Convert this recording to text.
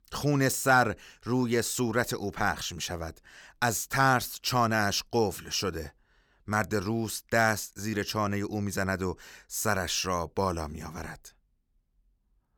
خون سر روی صورت او پخش می شود از ترس چانهش قفل شده مرد روس دست زیر چانه او می زند و سرش را بالا می آورد